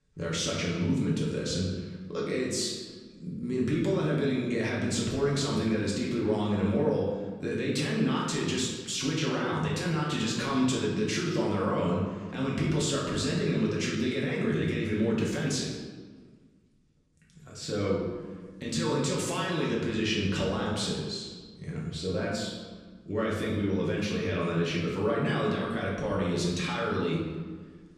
there's such a movement of this and look it's I mean, people that have been in, have been supporting something that is deeply wrong and immoral they tend not to just switch around. They tend not to just come to the, the truth on their own. And when people start presenting them with the truth, they get angry. They get even more defensive. Uh, so, until until finally the position collapses, you know. So that's where I think we will eventually head on that issue. But for right now, the Democratic Party is entirely uh,